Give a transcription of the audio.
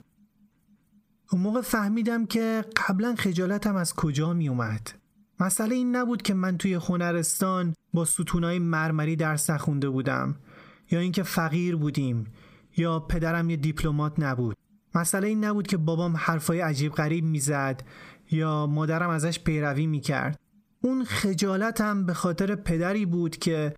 اون موقع فهمیدم که قبلا خجالتم از کجا می اومد. مسئله این نبود که من توی هنرستان با ستونای مرمری در سخونده بودم یا اینکه فقیر بودیم یا پدرم یه دیپلمات نبود. مسئله این نبود که بابام حرفای عجیب غریب میزد یا مادرم ازش پیروی میکرد. اون خجالتم به خاطر پدری بود